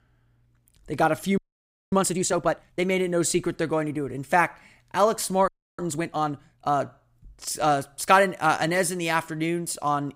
they got a few months to do so but they made it no secret they're going to do it in fact Alex Martin's went on uh, uh, Scott and, uh, Inez in the afternoons on